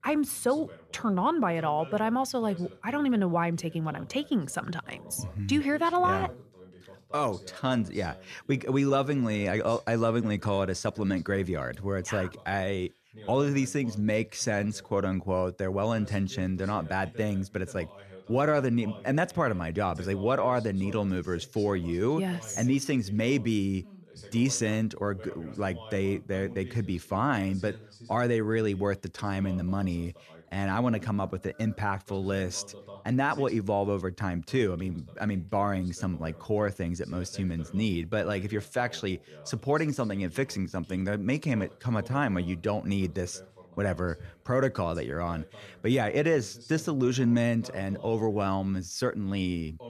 I'm so turned on by it all, but I'm also like, I don't even know why I'm taking what I'm taking. Sometimes, mm-hmm. do you hear that a lot? Yeah. Oh, tons. Yeah, we we lovingly, I, I lovingly call it a supplement graveyard, where it's yeah. like I all of these things make sense, quote unquote. They're well intentioned. They're not bad things, but it's like, what are the and that's part of my job is like, what are the needle movers for you? Yes, and these things may be decent or like they they could be fine, but are they really worth the time and the money and i want to come up with an impactful list and that will evolve over time too i mean i mean barring some like core things that most humans need but like if you're actually supporting something and fixing something that may come a time where you don't need this whatever protocol that you're on but yeah it is disillusionment and overwhelm is certainly